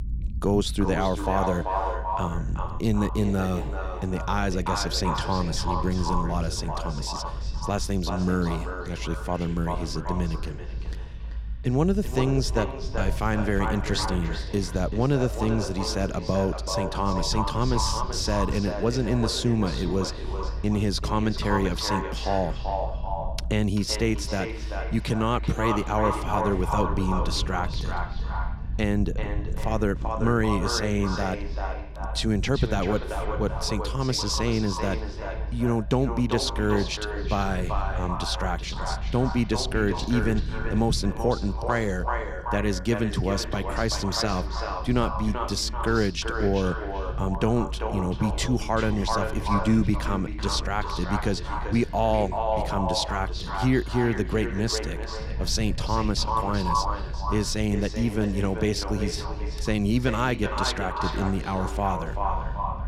Goes through the Our Father um, in, the, in, the, in the eyes, I guess, of St. Thomas. And he brings in a lot of St. Thomas's. His, his last name's Murray, actually, Father Murray. He's a Dominican. And one of the things that I find very interesting is that one of the things that he said about St. Thomas, St. Thomas said, and it wasn't in the Summa, it was in his commentary of St. Paul. And he states that you cannot pray the Our Father without being distracted. And Father Murray is saying that to interpret that, what what Saint Thomas is saying is that you know don't be discouraged by um, distractions. Don't be discouraged, even the most important prayer that is given to us by Christ Himself. Do not be discouraged, or um, don't you know be too hard on yourself if you do become distracted, because we all become distracted. Here, here the great mystic of Saint Thomas Aquinas. Is saying that even, you know, basically he's saying, even I get distracted in the Our Father.